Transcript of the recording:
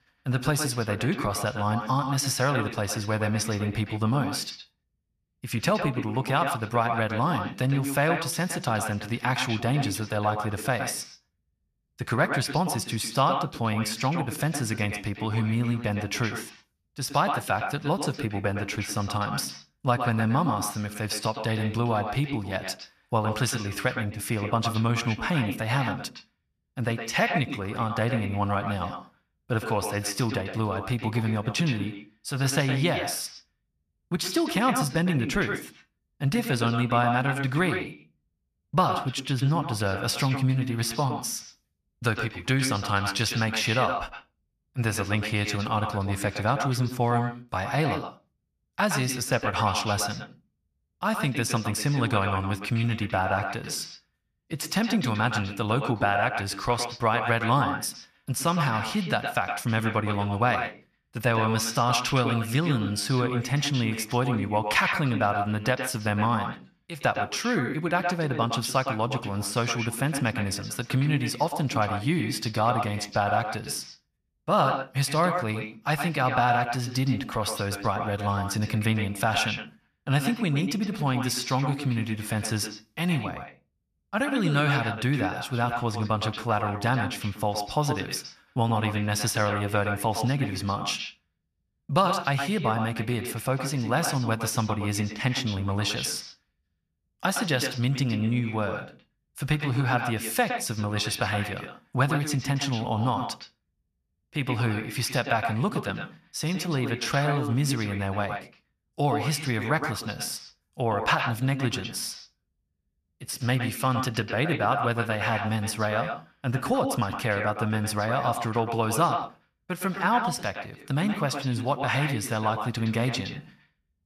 And the places where they do cross that line aren't necessarily the places where they're misleading people the most. If you tell people to look out for the bright red line, then you'll fail to sensitize them to the actual dangers that they're likely to face. The correct response is to start deploying stronger defenses against people who merely bend the truth, despite the fact that lots of people bend the truth sometimes, like when their mum asks them if they've stopped dating blue eyed people yet, while implicitly threatening to feel a bunch of emotional pain if they haven't. And they technically aren't dating anyone right now. But of course, they'd still date blue eyed people given the opportunity, so they say yes. Which still counts as bending the truth, and differs only by a matter of degree. But which does not deserve a strong community response. Though people do sometimes just make shit up. And there's a link here to an article on the Effective Altruism Forum by Ayla, as is a separate harsh lesson. I think there's something similar going on with community bad actors. It's tempting to imagine that the local bad actors crossed bright red lines. And somehow hid that fact from everybody along the way, that they were moustache twirling villains who were intentionally exploiting you while cackling about it in the depths of their mind. If that were true, it would activate a bunch of psychological and social defence mechanisms that communities often try to use to guard against bad actors. But, historically, I think our bad actors didn't cross those bright red lines in a convenient fashion, and I think we need to be deploying the stronger community defences anyway. I don't really know how to do that without causing a bunch of collateral damage from false positives, while not even necessarily averting false negatives much. But I hereby make a bid for focusing less on whether somebody is intentionally malicious. I suggest minting a new word for people who have the effects of malicious behavior, whether it's intentional or not. People who, if you step back and look at them, seem to leave a trail of misery in their wake, or a history of recklessness, or a pattern of negligence. It's maybe fun to debate about whether they had mens rea, and the courts might care about the mens rea after it all blows up, but from our perspective, the main question is what behaviors they're likely to engage in.